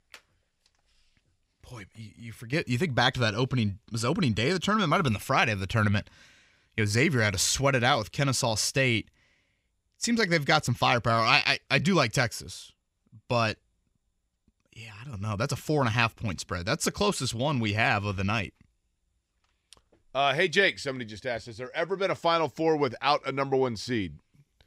Boy, you forget. You think back to that opening was the opening day of the tournament. It might have been the Friday of the tournament. You know, Xavier had to sweat it out with Kennesaw State. It seems like they've got some firepower. I I, I do like Texas, but. Yeah, I don't know. That's a four and a half point spread. That's the closest one we have of the night. Uh, hey, Jake, somebody just asked Has there ever been a Final Four without a number one seed?